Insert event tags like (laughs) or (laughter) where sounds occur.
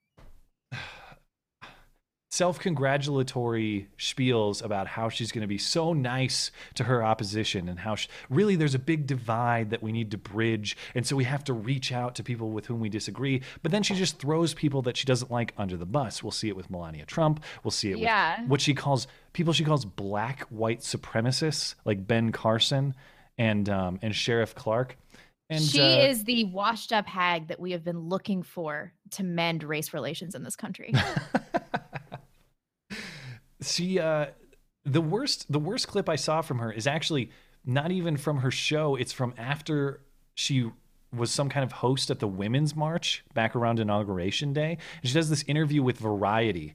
self congratulatory spiels about how she's going to be so nice to her opposition and how she, really there's a big divide that we need to bridge and so we have to reach out to people with whom we disagree but then she just throws people that she doesn't like under the bus we'll see it with melania trump we'll see it with yeah. what she calls people she calls black white supremacists like ben carson and um, and sheriff clark and she uh, is the washed up hag that we have been looking for to mend race relations in this country (laughs) See, uh, the worst, the worst clip I saw from her is actually not even from her show. It's from after she was some kind of host at the Women's March back around Inauguration Day, and she does this interview with Variety,